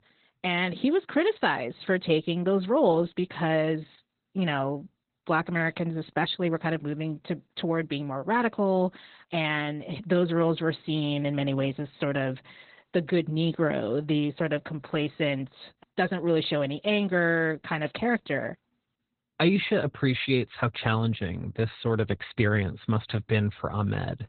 and he was criticized for taking those roles because you know black americans especially were kind of moving to, toward being more radical and those roles were seen in many ways as sort of the good negro the sort of complacent doesn't really show any anger kind of character Aisha appreciates how challenging this sort of experience must have been for Ahmed